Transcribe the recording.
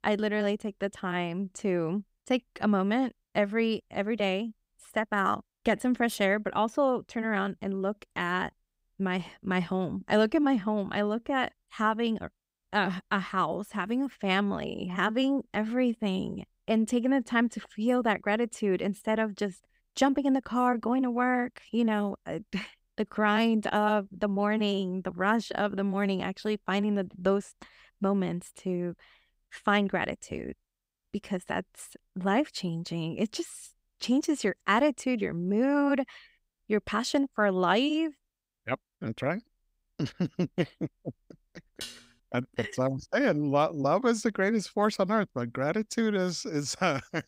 i literally take the time to take a moment every every day step out get some fresh air but also turn around and look at my my home i look at my home i look at having a, a, a house having a family having everything and taking the time to feel that gratitude instead of just Jumping in the car, going to work—you know, the grind of the morning, the rush of the morning. Actually, finding the, those moments to find gratitude because that's life-changing. It just changes your attitude, your mood, your passion for life. Yep, that's right. that's what I'm saying. Love is the greatest force on earth, but gratitude is—is is,